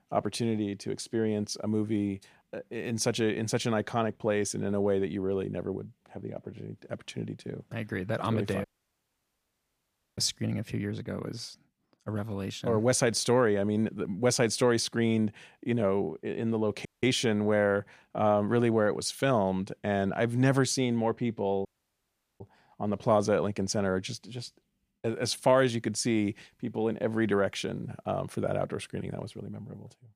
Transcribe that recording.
opportunity to experience a movie in such a in such an iconic place and in a way that you really never would have the opportunity opportunity to. I agree. That Amadeus screening a few years ago was. A revelation, or West Side Story. I mean, West Side Story screened, you know, in the location where, um, really, where it was filmed. And I've never seen more people on the plaza at Lincoln Center. Just, just as far as you could see, people in every direction um, for that outdoor screening. That was really memorable too.